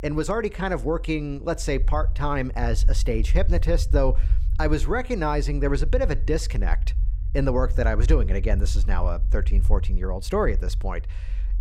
and was already kind of working, let's say part-time as a stage hypnotist, though I was recognizing there was a bit of a disconnect in the work that I was doing. And again, this is now a 13, 14 year old story at this point.